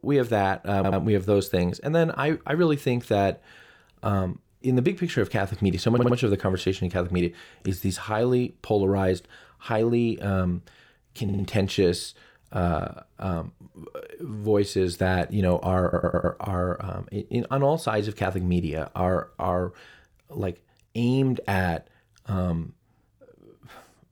we have that uh, we have those things and then i i really think that um, in the big picture of catholic media so much of the conversation in catholic media is these highly polarized highly um, contentious uh, um, voices that you know are are um, in, on all sides of Catholic media are are like aimed at um,